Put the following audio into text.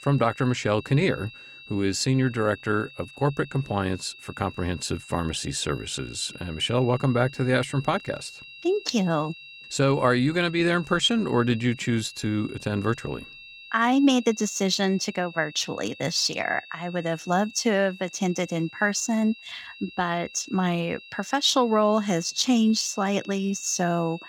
from Dr. Michelle Kinnear, who is Senior Director of Corporate Compliance for Comprehensive Pharmacy Services. And Michelle, welcome back to the Ashram Podcast. Thank you. So, are you going to be there in person or did you choose to attend virtually? I made the decision to go virtually this year. I would have loved to have attended in person, but my professional role has changed slightly. So,